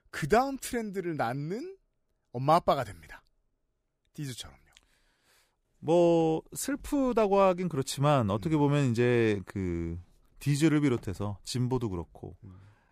그 다음 트렌드를 낳는 엄마 아빠가 됩니다 디즈처럼요 뭐 슬프다고 하긴 그렇지만 음. 어떻게 보면 이제 그 디즈를 비롯해서 진보도 그렇고